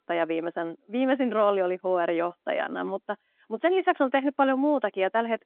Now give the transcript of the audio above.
ja viimeisin rooli oli HR-johtajana. Mutta, mutta sen lisäksi olen tehnyt paljon muutakin, ja tällä